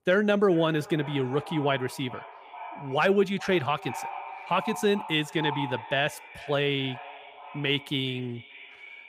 their number 1 is going to be a rookie wide receiver why would you trade hawkinson hawkinson is going to be the best play making